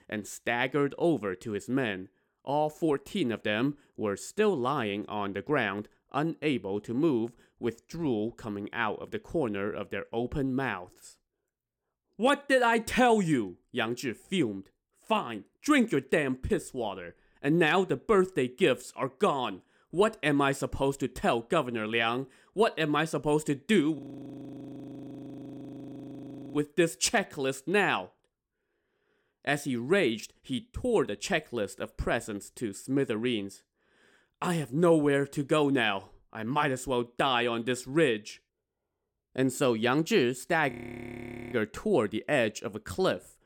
and staggered over to his men. All fourteen of them were still lying on the ground, unable to move, with drool coming out of the corner of their open mouths. "What did I tell you?" Yang Zhi fumed. "Fine, drink your damn piss water, and now the birthday gifts are gone." What am I supposed to tell Governor Liang? What am I supposed to do with this checklist now? As he raged, he tore the checklist of presents to smithereens. I have nowhere to go now. I might as well die on this ridge. And so Yang Zhu staggered toward the edge of a cliff,